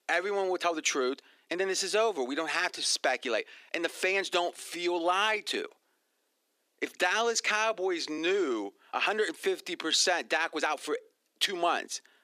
Everyone will tell the truth, and then this is over. We don't have to speculate, and the fans don't feel lied to. If Dallas Cowboys knew 150% Dak was out for two months,